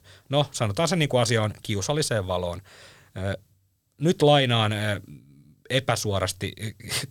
No, sanotaan se niin kuin asia on kiusalliseen valoon. Nyt lainaan epäsuorasti